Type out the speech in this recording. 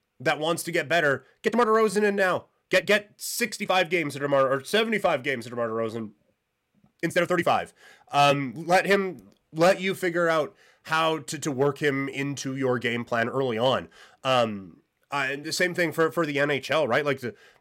that wants to get better, get DeMar DeRozan in now. Get, get 65 games of DeMar, or 75 games of DeMar DeRozan instead of 35. Um, let him, let you figure out how to, to work him into your game plan early on. Um, I, and the same thing for, for the NHL, right? Like the,